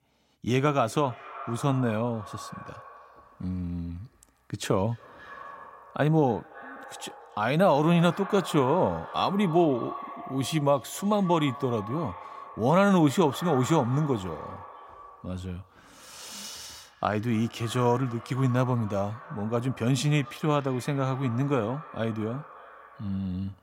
얘가 가서 웃었네요. 썼습니다. 음, 그렇죠. 아니 뭐... 그치. 아이나 어른이나 똑같죠 아무리 뭐 옷이 막 수만 벌이 있더라도요 원하는 옷이 없으면 옷이 없는 거죠 맞아요 아이도 이 계절을 느끼고 있나 봅니다 뭔가 좀 변신이 음. 필요하다고 생각하고 있는 거요 아이도요